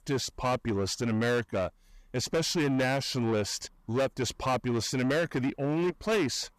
populist in america especially a nationalist leftist populist in America the only place